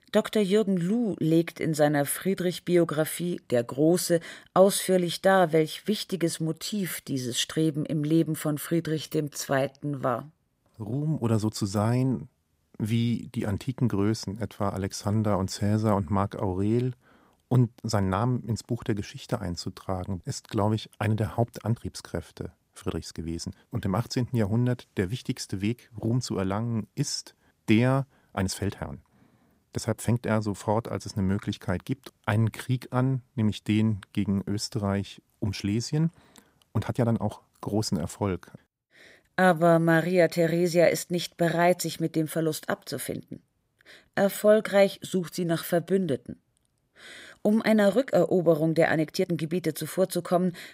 Dr. Jürgen Lu legt in seiner Friedrich Biografie Der Große ausführlich dar, welch wichtiges Motiv dieses Streben im Leben von Friedrich II. war. Ruhm oder so zu sein, wie die antiken Größen, etwa Alexander und Cäsar und Marc Aurel, und seinen Namen ins Buch der Geschichte einzutragen, ist, glaube ich, eine der Hauptantriebskräfte. Friedrichs gewesen und im 18. Jahrhundert der wichtigste Weg Ruhm zu erlangen ist der eines Feldherrn. Deshalb fängt er sofort, als es eine Möglichkeit gibt, einen Krieg an, nämlich den gegen Österreich um Schlesien und hat ja dann auch großen Erfolg. Aber Maria Theresia ist nicht bereit sich mit dem Verlust abzufinden. Erfolgreich sucht sie nach Verbündeten. Um einer Rückeroberung der annektierten Gebiete zuvorzukommen,